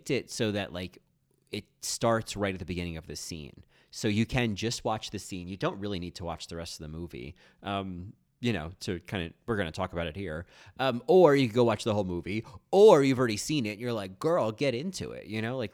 it so that like it starts right at the beginning of the scene. So you can just watch the scene. You don't really need to watch the rest of the movie, um, you know, to kind of – we're going to talk about it here. Um, or you can go watch the whole movie. Or you've already seen it. And you're like, girl, get into it, you know,